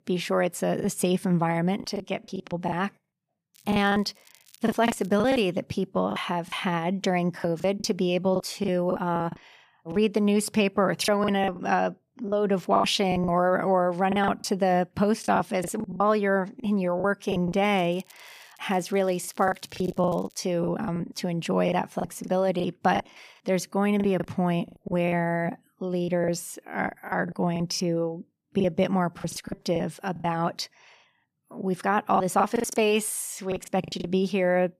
be sure it's a, a safe environment to get people back. And the flexibility that people have had during COVID to be able to uh, read the newspaper or throw in a, a load of washing or or run out to the post office while you're in your working day has really sparked people to um, to enjoy that flexibility but there's going to be a point where leaders are, are going to be a bit more prescriptive about we've got all this office space we expect you to be here